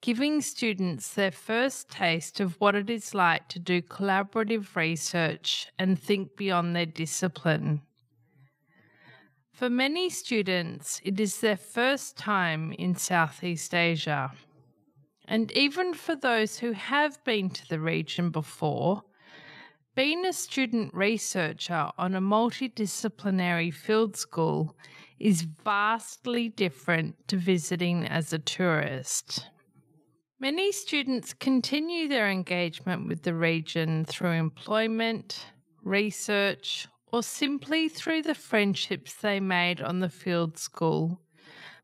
giving students their first taste of what it is like to do collaborative research and think beyond their discipline. For many students, it is their first time in Southeast Asia. And even for those who have been to the region before, being a student researcher on a multidisciplinary field school is vastly different to visiting as a tourist. Many students continue their engagement with the region through employment. Research, or simply through the friendships they made on the field school,